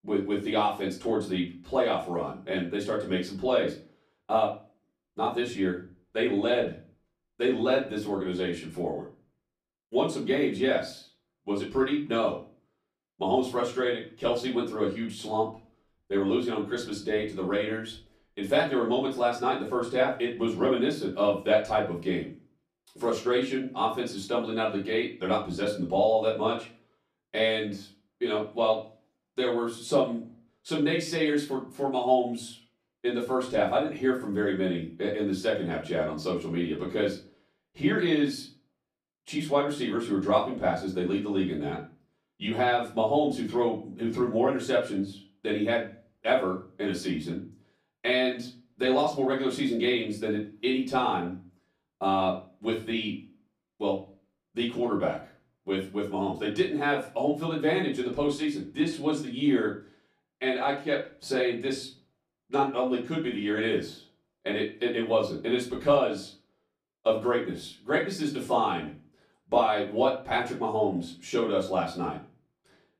with, with the offense towards the playoff run, and they start to make some plays. Uh, not this year. They led, they led this organization forward. Won some games, yes. Was it pretty? No. Mahomes frustrated. Kelsey went through a huge slump. They were losing on Christmas Day to the Raiders. In fact, there were moments last night in the first half. It was reminiscent of that type of game. Frustration, offense is stumbling out of the gate. They're not possessing the ball all that much. And, you know, while there were some some naysayers for for Mahomes in the first half. I didn't hear from very many in the second half chat on social media because here is Chiefs wide receivers who are dropping passes. They lead the league in that. You have Mahomes who, throw, who threw more interceptions than he had ever in a season. And they lost more regular season games than at any time uh, with the well, the quarterback with, with Mahomes. They didn't have a home field advantage in the postseason. This was the year, and I kept saying this not only could be the year, it is. And it it, it wasn't. And it's because of greatness. Greatness is defined by what Patrick Mahomes showed us last night.